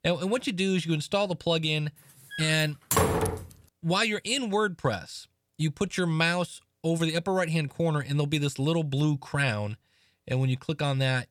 And what you do is you install the plugin, and while you're in WordPress, you put your mouse over the upper right hand corner and there'll be this little blue crown and when you click on that